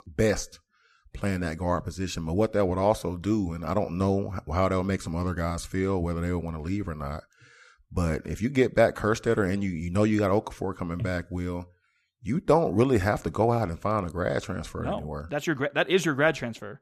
best playing that guard position. But what that would also do, and I don't know how that would make some other guys feel, whether they would want to leave or not. But if you get back, Kerstetter, and you, you know, you got Okafor coming back, Will, you don't really have to go out and find a grad transfer no, anywhere. That's your, that is your grad transfer.